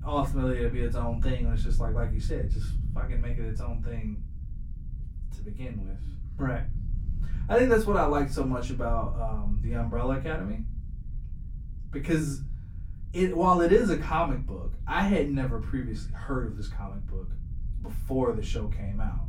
ultimately it'll be its own thing. And it's just like like you said, just fucking make it its own thing to begin with. Right. I think that's what I like so much about um, The Umbrella Academy. Because it, while it is a comic book, I had never previously heard of this comic book before the show came out.